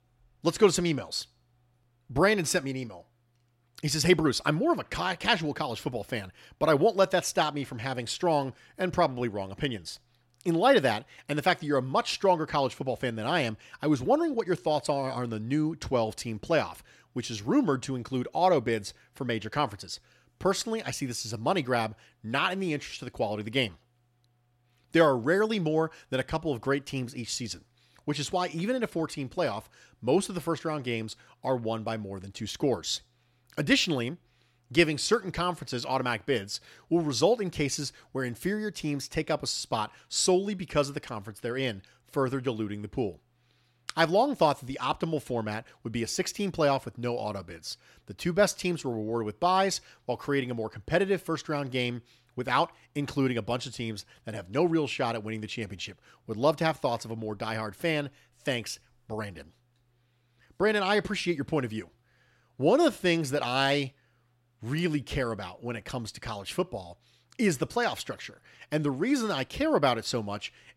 Let's go to some emails. Brandon sent me an email. He says, Hey, Bruce, I'm more of a casual college football fan, but I won't let that stop me from having strong and probably wrong opinions. In light of that and the fact that you're a much stronger college football fan than I am, I was wondering what your thoughts are on the new 12-team playoff, which is rumored to include auto bids for major conferences. Personally, I see this as a money grab, not in the interest of the quality of the game. There are rarely more than a couple of great teams each season, which is why even in a 14-team playoff, most of the first-round games are won by more than two scores. Additionally, Giving certain conferences automatic bids will result in cases where inferior teams take up a spot solely because of the conference they're in, further diluting the pool. I've long thought that the optimal format would be a 16 playoff with no auto bids. The two best teams were rewarded with buys while creating a more competitive first round game without including a bunch of teams that have no real shot at winning the championship. Would love to have thoughts of a more diehard fan. Thanks, Brandon. Brandon, I appreciate your point of view. One of the things that I. Really care about when it comes to college football is the playoff structure. And the reason I care about it so much